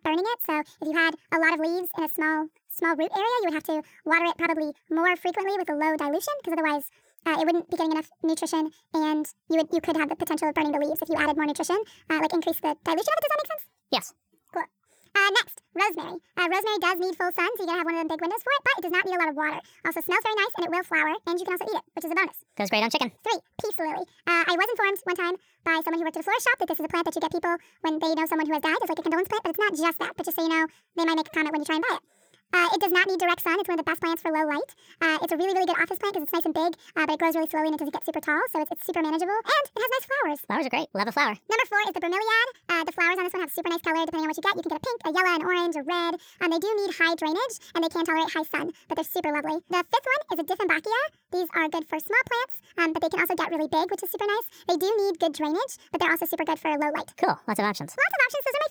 burning it. So if you had a lot of leaves in a small Small root area, you would have to water it probably more frequently with a low dilution, because otherwise uh, it wouldn't be getting enough nutrition, and you would you could have the potential of burning the leaves if you added more nutrition, uh, like increase the dilution of it. Does that make sense? Yes. Cool. Uh, next, rosemary. Uh, rosemary does need full sun so you gotta have one of the big windows for it but it does not need a lot of water also smells very nice and it will flower and you can also eat it which is a bonus goes great on chicken three peace lily uh, i was informed one time by someone who worked at a florist shop that this is a plant that you get people when they know someone who has died as like a condolence plant but it's not just that but just so you know they might make a comment when you try and buy it uh, it does not need direct sun. It's one of the best plants for low light. Uh, it's a really, really good office plant because it's nice and big, uh, but it grows really slowly and it doesn't get super tall, so it's it's super manageable and it has nice flowers. Flowers are great. Love a flower. Number four is the bromeliad. Uh, the flowers on this one have super nice color. Depending on what you get, you can get a pink, a yellow, an orange, a red. Um, they do need high drainage and they can tolerate high sun, but they're super lovely. The fifth one is a diffenbachia. These are good for small plants, um, but they can also get really big, which is super nice. They do need good drainage, but they're also super good for low light. Cool. Lots of options. Lots of options. Those are my